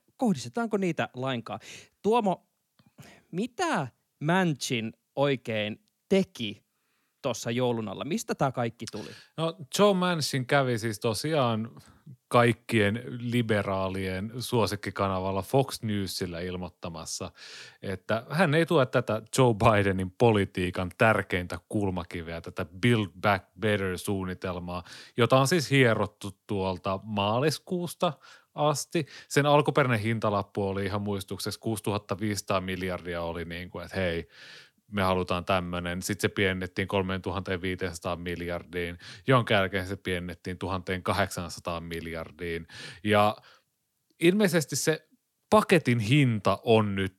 kohdistetaanko niitä lainkaan. Tuomo, mitä Manchin oikein teki? tuossa joulun alla. Mistä tämä kaikki tuli? No Joe Manchin kävi siis tosiaan kaikkien liberaalien suosikkikanavalla Fox Newsillä ilmoittamassa, että hän ei tue tätä Joe Bidenin politiikan tärkeintä kulmakiveä, tätä Build Back Better suunnitelmaa, jota on siis hierottu tuolta maaliskuusta asti. Sen alkuperäinen hintalappu oli ihan muistuksessa, 6500 miljardia oli niin kuin, että hei, me halutaan tämmöinen. Sitten se piennettiin 3500 miljardiin, jonka jälkeen se piennettiin 1800 miljardiin. Ja ilmeisesti se paketin hinta on nyt